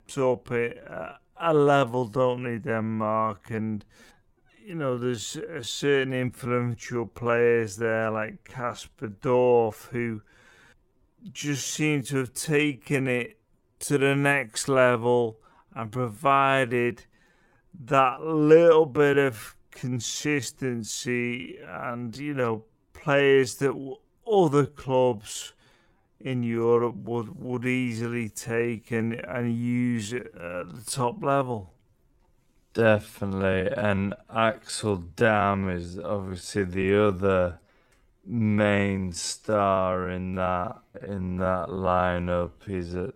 up at a level, don't they, Denmark? And, you know, there's a certain influential players there like Kasper Dorf who just seem to have taken it to the next level and provided that little bit of consistency and, you know, players that other clubs in Europe would, would easily take and, and use at the top level definitely and axel dam is obviously the other main star in that in that lineup he's a